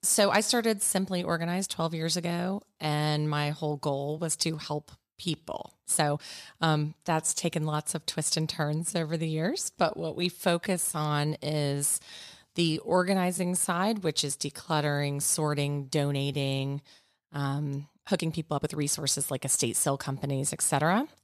so i started simply organized 12 years ago and my whole goal was to help people so um, that's taken lots of twists and turns over the years but what we focus on is the organizing side which is decluttering sorting donating um, hooking people up with resources like estate sale companies etc